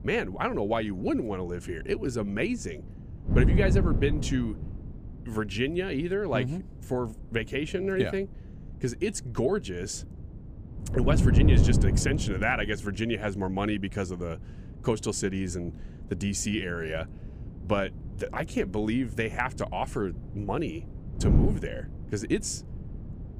man, I don't know why you wouldn't want to live here. It was amazing. But have you guys ever been to Virginia either, like mm-hmm. for vacation or anything? Because yeah. it's gorgeous. And West Virginia is just an extension of that. I guess Virginia has more money because of the coastal cities and the DC area but i can't believe they have to offer money to move there because it's